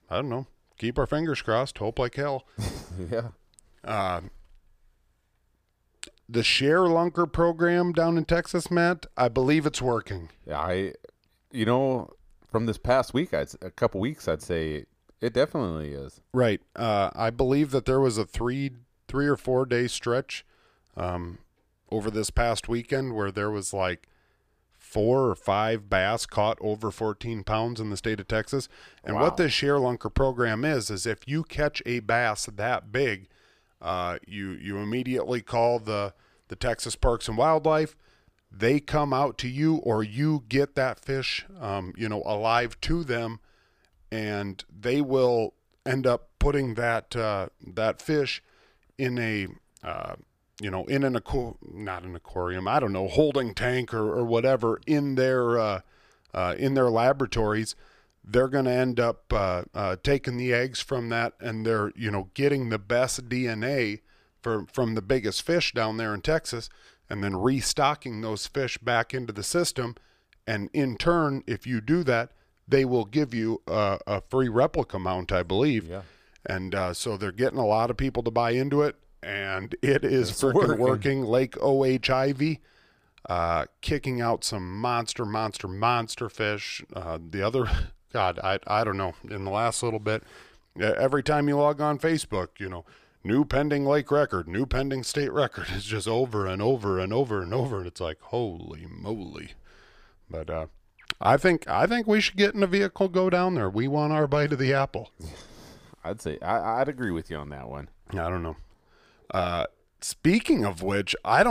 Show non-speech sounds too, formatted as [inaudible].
I don't know keep our fingers crossed hope like hell [laughs] yeah uh, the share Lunker program down in Texas Matt I believe it's working. Yeah I you know from this past week I'd, a couple weeks I'd say it definitely is right. Uh, I believe that there was a three three or four day stretch um, over this past weekend where there was like four or five bass caught over 14 pounds in the state of Texas. And wow. what this share Lunker program is, is if you catch a bass that big, uh, you, you immediately call the, the Texas parks and wildlife, they come out to you or you get that fish, um, you know, alive to them and they will end up putting that, uh, that fish in a, uh, you know, in an, aqu- not an aquarium, I don't know, holding tank or, or whatever in their, uh, uh, in their laboratories, they're going to end up, uh, uh, taking the eggs from that. And they're, you know, getting the best DNA for, from the biggest fish down there in Texas, and then restocking those fish back into the system. And in turn, if you do that, they will give you a, a free replica mount, I believe. Yeah. And, uh, so they're getting a lot of people to buy into it. And it is freaking working. Lake Oh Ivy, uh, kicking out some monster, monster, monster fish. Uh, the other, God, I, I, don't know. In the last little bit, every time you log on Facebook, you know, new pending lake record, new pending state record is just over and over and over and over, and it's like holy moly. But uh, I think I think we should get in a vehicle, go down there. We want our bite of the apple. I'd say I, I'd agree with you on that one. I don't know. Uh, Speaking of which, I